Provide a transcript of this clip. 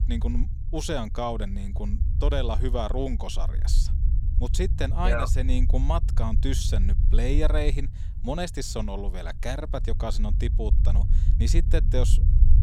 niin usean kauden niin todella hyvä runkosarjassa. Mutta sitten aina yeah. se niinku matka on tyssännyt playereihin, Monesti se on ollut vielä kärpät, joka sen on tiputtanut. Niin sitten, että jos